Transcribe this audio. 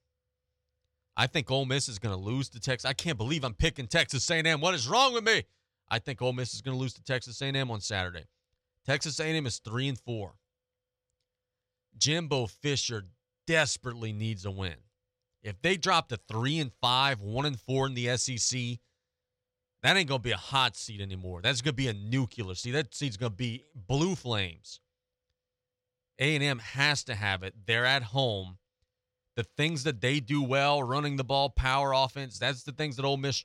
I think Ole Miss is going to lose to Texas. I can't believe I'm picking Texas A&M. What is wrong with me? I think Ole Miss is going to lose to Texas A&M on Saturday. Texas A&M is three and four. Jimbo Fisher desperately needs a win. If they drop to three and five, one and four in the SEC. That ain't going to be a hot seat anymore. That's going to be a nuclear seat. That seat's going to be blue flames. A&M has to have it. They're at home. The things that they do well, running the ball, power offense, that's the things that Ole Miss